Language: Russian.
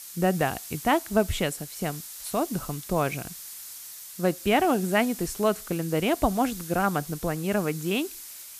Да-да, и так вообще совсем с отдыхом тоже. Во-первых, занятый слот в календаре поможет грамотно планировать день